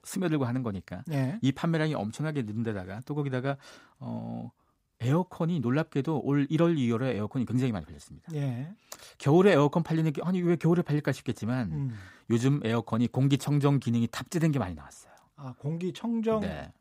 스며들고 하는 거니까 네. 이 판매량이 엄청나게 늘는 데다가 또 거기다가 어, 에어컨이 놀랍게도 올 1월, 2월에 에어컨이 굉장히 많이 팔렸습니다. 예. 네. 겨울에 에어컨 팔리는 게 아니 왜 겨울에 팔릴까 싶겠지만 음. 요즘 에어컨이 공기청정 기능이 탑재된 게 많이 나왔어요. 아 공기청정. 네.